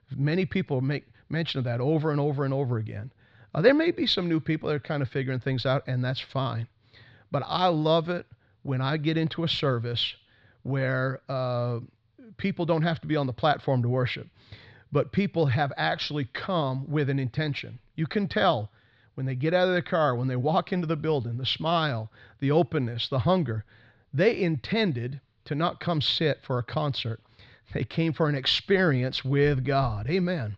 Many people make mention of that over and over and over again. Uh, there may be some new people that are kind of figuring things out, and that's fine. But I love it when I get into a service where uh, people don't have to be on the platform to worship, but people have actually come with an intention. You can tell when they get out of the car, when they walk into the building, the smile, the openness, the hunger—they intended to not come sit for a concert. They came for an experience with God. Amen.